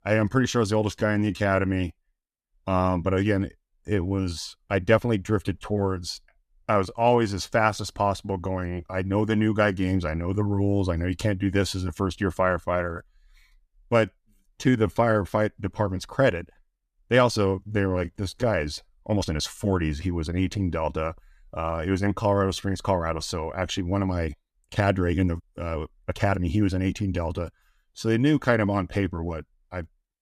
i am pretty sure i was the oldest guy in the academy um, but again it was i definitely drifted towards i was always as fast as possible going i know the new guy games i know the rules i know you can't do this as a first year firefighter but to the firefight department's credit, they also they were like this guy's almost in his forties. He was an eighteen delta. Uh, he was in Colorado Springs, Colorado. So actually, one of my cadre in the uh, academy, he was an eighteen delta. So they knew kind of on paper what I